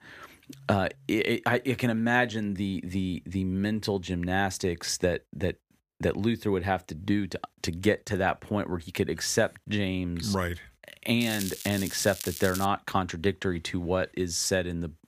Uh, it, it, I it can imagine the the, the mental gymnastics that, that that Luther would have to do to to get to that point where he could accept James, right. and and accept that they're not contradictory to what is said in the